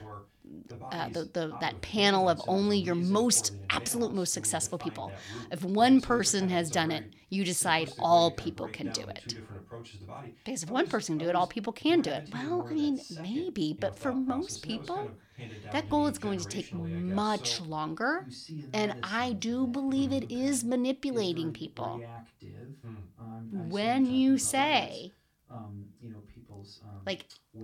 uh, the the that panel of only your most absolute most successful people. If one person has done it, you decide all people can do it. Because if one person can do it, all people can do it. Well, I mean maybe, but for most people, that goal is going to take much longer. And I do believe it is manipulating people. When you say, like,